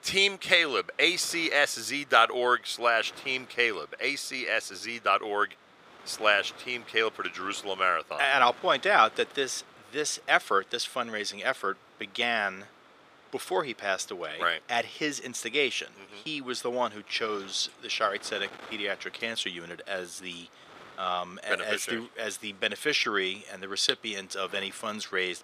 Team Caleb, org slash team Caleb, org slash team Caleb for the Jerusalem Marathon. And I'll point out that this this effort, this fundraising effort, began before he passed away right. at his instigation. Mm-hmm. He was the one who chose the Shari Tzedek Pediatric Cancer Unit as the... Um, as the As the beneficiary and the recipient of any funds raised